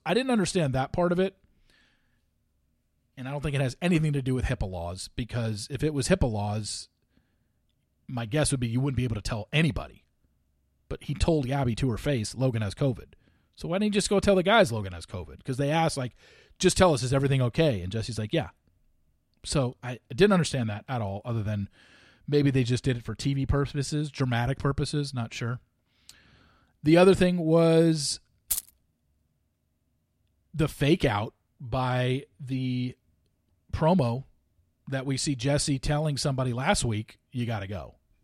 I didn't understand that part of it. And I don't think it has anything to do with HIPAA laws because if it was HIPAA laws, my guess would be you wouldn't be able to tell anybody. But he told Gabby to her face Logan has COVID. So why didn't he just go tell the guys Logan has COVID? Because they asked, like, just tell us, is everything okay? And Jesse's like, yeah. So I didn't understand that at all, other than maybe they just did it for TV purposes, dramatic purposes, not sure. The other thing was the fake out by the promo that we see Jesse telling somebody last week. You got to go.